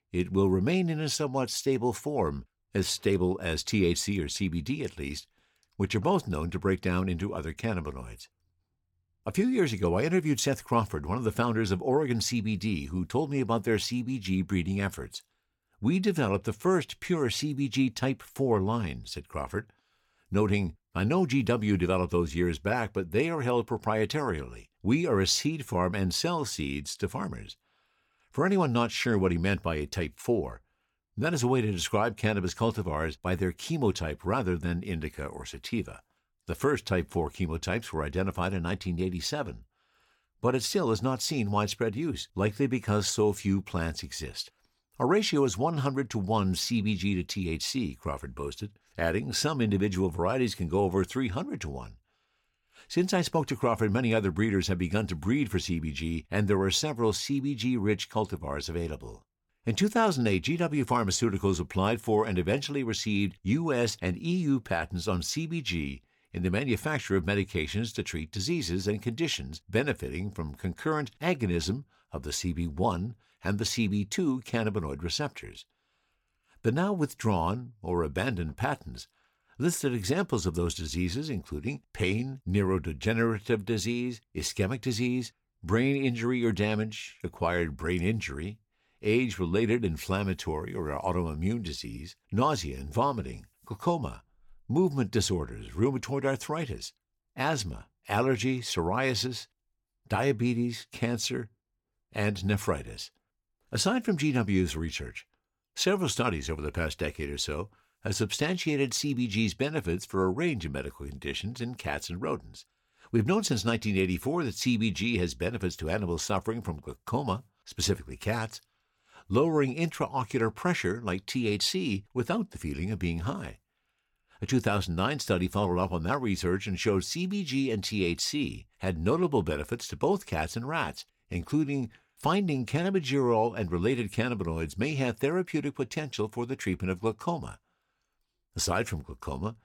it will remain in a somewhat stable form, as stable as THC or CBD at least, which are both known to break down into other cannabinoids. A few years ago, I interviewed Seth Crawford, one of the founders of Oregon CBD, who told me about their CBG breeding efforts. We developed the first pure CBG type 4 line, said Crawford, noting, I know GW developed those years back, but they are held proprietarily. We are a seed farm and sell seeds to farmers. For anyone not sure what he meant by a type 4, that is a way to describe cannabis cultivars by their chemotype rather than indica or sativa. The first type 4 chemotypes were identified in 1987, but it still has not seen widespread use, likely because so few plants exist. Our ratio is 100 to 1 CBG to THC, Crawford boasted, adding, some individual varieties can go over 300 to 1. Since I spoke to Crawford, many other breeders have begun to breed for CBG, and there are several CBG rich cultivars available. In 2008, GW Pharmaceuticals applied for and eventually received US and EU patents on CBG. In the manufacture of medications to treat diseases and conditions benefiting from concurrent agonism of the CB1 and the CB2 cannabinoid receptors. The now withdrawn or abandoned patents listed examples of those diseases, including pain, neurodegenerative disease, ischemic disease, brain injury or damage, acquired brain injury, age related inflammatory or autoimmune disease, nausea and vomiting, glaucoma. Movement disorders, rheumatoid arthritis, asthma, allergy, psoriasis, diabetes, cancer, and nephritis. Aside from GW's research, several studies over the past decade or so have substantiated CBG's benefits for a range of medical conditions in cats and rodents. We've known since 1984 that CBG has benefits to animals suffering from glaucoma, specifically cats, lowering intraocular pressure like THC without the feeling of being high. A 2009 study followed up on that research and showed CBG and THC had notable benefits to both cats and rats, including finding cannabigerol and related cannabinoids may have therapeutic potential for the treatment of glaucoma. Aside from glaucoma,